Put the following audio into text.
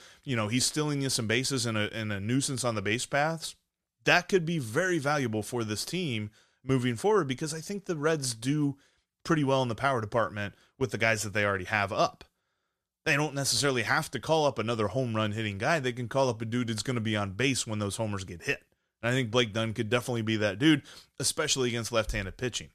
you know, he's stealing you some bases and a, and a nuisance on the base paths. That could be very valuable for this team moving forward because I think the Reds do pretty well in the power department with the guys that they already have up. They don't necessarily have to call up another home run hitting guy, they can call up a dude that's going to be on base when those homers get hit. And I think Blake Dunn could definitely be that dude, especially against left handed pitching.